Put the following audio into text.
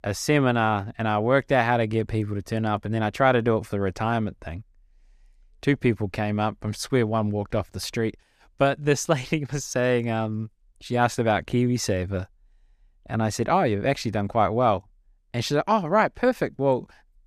a seminar and I worked out how to get people to turn up and then I tried to do it for the retirement thing. Two people came up. I swear one walked off the street. But this lady was saying, um, she asked about Kiwi KiwiSaver and I said, Oh, you've actually done quite well. And she's like, Oh, right, perfect. Well,